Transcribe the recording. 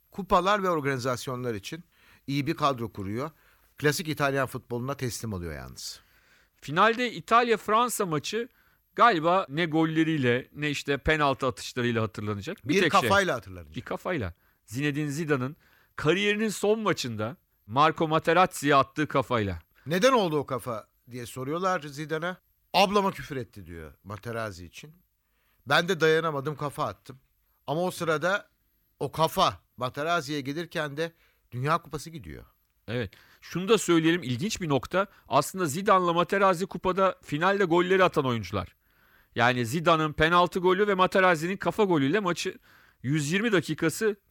kupalar ve organizasyonlar için iyi bir kadro kuruyor. Klasik İtalyan futboluna teslim oluyor yalnız. Finalde İtalya-Fransa maçı galiba ne golleriyle ne işte penaltı atışlarıyla hatırlanacak. Bir, bir tek kafayla şey, hatırlanacak. Bir kafayla. Zinedine Zidane'ın kariyerinin son maçında Marco Materazzi'ye attığı kafayla. Neden oldu o kafa diye soruyorlar Zidane'a. Ablama küfür etti diyor Materazzi için. Ben de dayanamadım kafa attım. Ama o sırada o kafa Materazzi'ye gelirken de Dünya Kupası gidiyor. Evet şunu da söyleyelim ilginç bir nokta. Aslında Zidane'la Materazzi kupada finalde golleri atan oyuncular. Yani Zidane'ın penaltı golü ve Materazzi'nin kafa golüyle maçı 120 dakikası